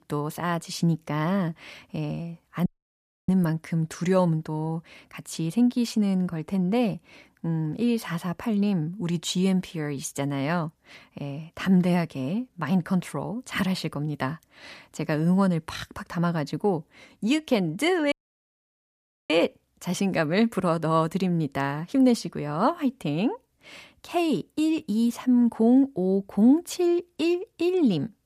쌓아지시니까 예, 아는 만큼 두려움도 같이 생기시는 걸텐데 음, 1448님, 우리 GMPR이시잖아요. 예, 담대하게, 마인 컨트롤, 잘하실 겁니다. 제가 응원을 팍팍 담아가지고, You can do it! 자신감을 불어 넣어 드립니다. 힘내시고요. 화이팅. K123050711님,